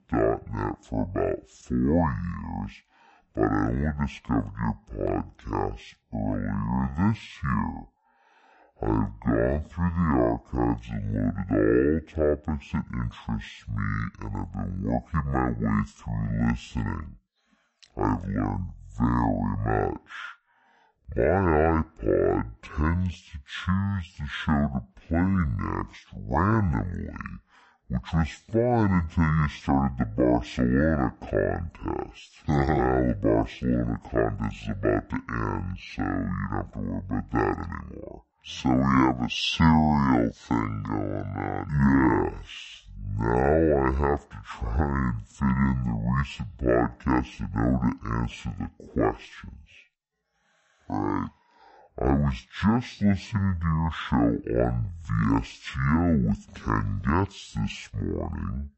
.NET for about four years, but I only discovered your podcast earlier this year. I have gone through the archives and loaded all topics that interest me, and I've been working my way through listening. I have learned very much. My iPod tends to choose the show to play next randomly, which was fine until you started the Barcelona contest. Now well, the Barcelona contest is about to end, so you don't have to worry about that anymore. So we have a serial thing going on. Yes. Here. Now I have to try and fit in the recent podcast and know to answer the questions. Right. I was just listening to your show on VSTO with Ken Getz this morning.